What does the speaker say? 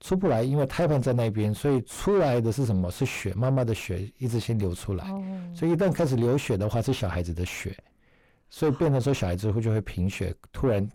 出不来，因为胎盘在那边，所以出来的是什么？是血，妈妈的血一直先流出来，所以一旦开始流血的话，是小孩子的血，所以变成说小孩子会就会贫血，突然